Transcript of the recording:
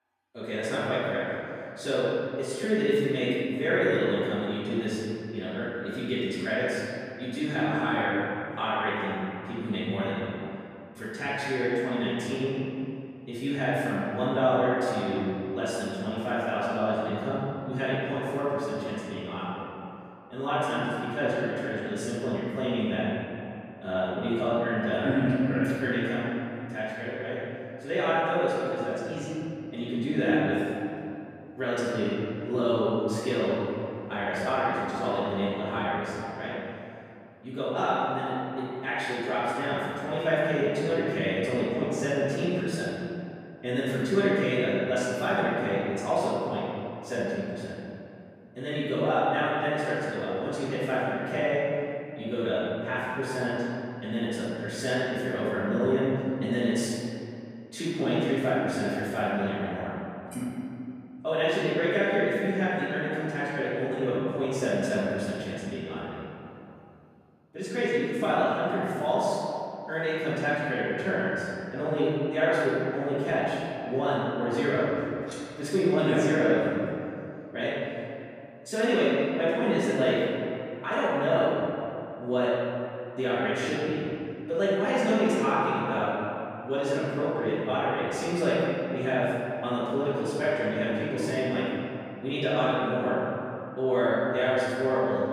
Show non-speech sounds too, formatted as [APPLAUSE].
Okay. That's not quite correct. So it's true that if you make very little income and you do this, you know, or if you get these credits, you do have a higher audit rate than people who make more than you. For tax year 2019, if you had from $1 to less than $25,000 of income, you had a 0.4% chance of being audited. And a lot of times it's because your return is really simple and you're claiming that, uh, what do you call it, earned, uh, earned income credit, earned income tax credit, right? So they audit those because that's easy. And you can do that with relatively low skilled IRS auditors, which is all they've been able to hire recently, right? you go up and then it, it actually drops down from 25k to 200k it's only 0.17% and then from 200k to less than 500k it's also 0.17% and then you go up now then it starts to go up once you hit 500k you go to half a percent and then it's a percent if you're over a million and then it's 2.35% if you're 5 million or more hmm. oh and actually they break out here if you have the earned income tax credit only you have a 0.77% chance of being audited but it's crazy. You could file a hundred false earned income tax credit returns, and only the IRS would only catch one or zero, [LAUGHS] between one yeah. and zero of them, right? So anyway, my point is that like I don't know what the audit rate should be, but like why is nobody talking about what is an appropriate audit rate? It seems like we have on the political spectrum we have people saying like we need to audit more, or the IRS is horrible.